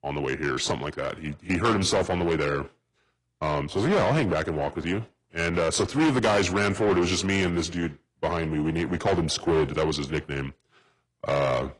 on the way here, something like that. He he hurt himself on the way there, um, so I was like, "Yeah, I'll hang back and walk with you." And uh, so three of the guys ran forward. It was just me and this dude behind me. We need, we called him Squid. That was his nickname. Uh,